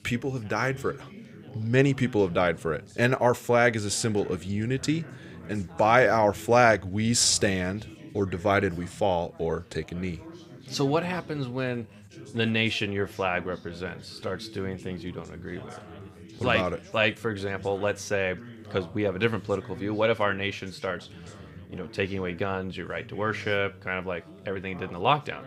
People have died for it. Many people have died for it. And our flag is a symbol of unity. And by our flag, we stand. Or divided, we fall. Or take a knee. So what happens when? The nation your flag represents starts doing things you don't agree with. What like, about it? Like, for example, let's say, because we have a different political view, what if our nation starts, you know, taking away guns, your right to worship, kind of like everything it did in the lockdown?